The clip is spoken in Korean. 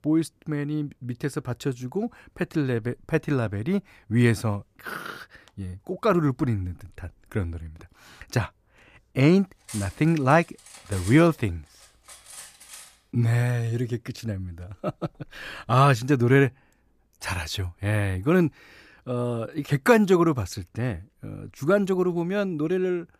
보이스트맨이 밑에서 받쳐주고 패틸라벨, 패틸라벨이 위에서 아, 예. 꽃가루를 뿌리는 듯한 그런 노래입니다. 자 ain't nothing like the real things. 네 이렇게 끝이 납니다. 아 진짜 노래 잘하죠. 예, 이거는 어, 객관적으로 봤을 때, 어, 주관적으로 보면 노래를